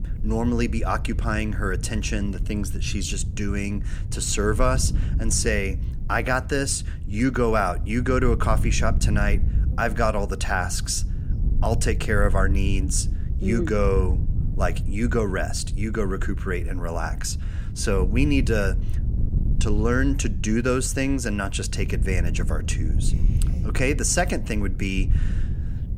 normally be occupying her attention, the things that she's just doing to serve us and say, "I got this. You go out. You go to a coffee shop tonight. I've got all the tasks. I'll take care of our needs. You mm-hmm. go like you go rest. You go recuperate and relax." So, we need to, to learn to do those things and not just take advantage of our twos. Okay. The second thing would be